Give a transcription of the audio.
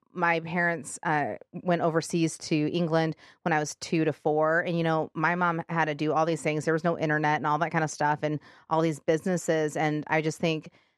my parents uh, went overseas to England when I was two to four and you know my mom had to do all these things there was no internet and all that kind of stuff and all these businesses and I just think